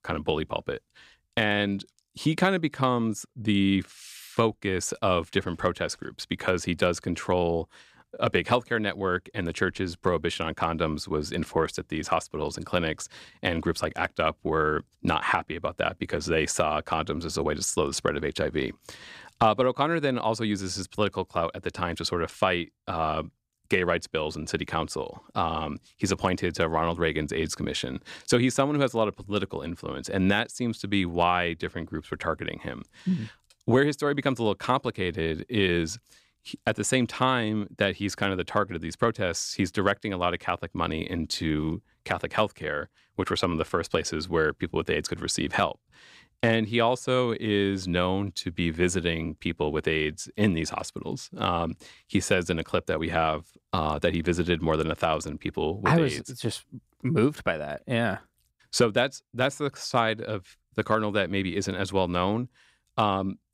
kind of bully pulpit. And he kind of becomes the focus of different protest groups because he does control a big healthcare network, and the church's prohibition on condoms was enforced at these hospitals and clinics. And groups like ACT UP were not happy about that because they saw condoms as a way to slow the spread of HIV. Uh, but O'Connor then also uses his political clout at the time to sort of fight. Uh, Gay rights bills in city council. Um, he's appointed to Ronald Reagan's AIDS Commission. So he's someone who has a lot of political influence, and that seems to be why different groups were targeting him. Mm-hmm. Where his story becomes a little complicated is he, at the same time that he's kind of the target of these protests, he's directing a lot of Catholic money into Catholic health care, which were some of the first places where people with AIDS could receive help. And he also is known to be visiting people with AIDS in these hospitals. Um, he says in a clip that we have uh, that he visited more than a thousand people. With I was AIDS. just moved by that. Yeah. So that's that's the side of the cardinal that maybe isn't as well known. Um,